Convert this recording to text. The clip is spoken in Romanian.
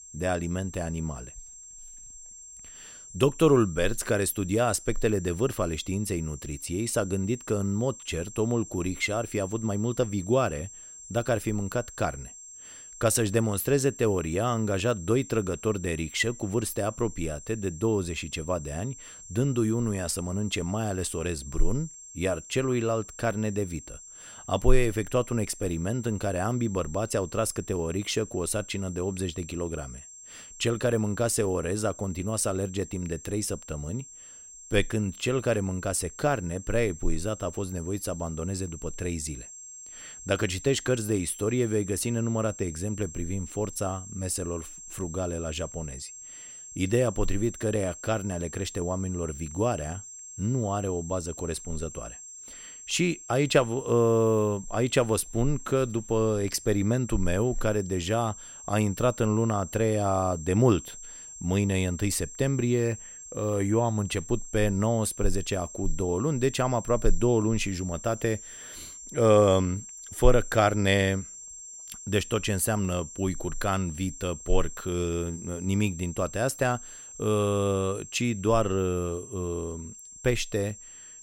de alimente animale. Doctorul Berz, care studia aspectele de vârf ale științei nutriției, s-a gândit că, în mod cert, omul cu rixia ar fi avut mai multă vigoare dacă ar fi mâncat carne. Ca să-și demonstreze teoria, a angajat doi trăgători de rixă cu vârste apropiate de 20 și ceva de ani, dându-i unuia să mănânce mai ales orez brun, iar celuilalt carne de vită. Apoi a efectuat un experiment în care ambii bărbați au tras câte o rixă cu o sarcină de 80 de kilograme. Cel care mâncase orez a continuat să alerge timp de 3 săptămâni, pe când cel care mâncase carne prea epuizat a fost nevoit să abandoneze după 3 zile. Dacă citești cărți de istorie, vei găsi nenumărate exemple privind forța meselor frugale la japonezi. Ideea potrivit căreia carnea le crește oamenilor vigoarea nu are o bază corespunzătoare. Și aici, aici vă spun că după experimentul meu, care deja a intrat în luna a treia de mult, mâine e 1 septembrie, eu am început pe 19 cu două luni, deci am aproape două luni și jumătate fără carne, deci tot ce înseamnă pui, curcan, vită, porc, nimic din toate astea, ci doar pește